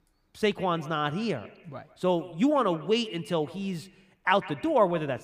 Saquon's not here. Right. So you want to wait until he's out the door, whether